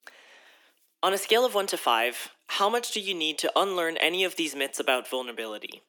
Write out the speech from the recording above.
On a scale of one to five, how much do you need to unlearn any of these myths about vulnerability?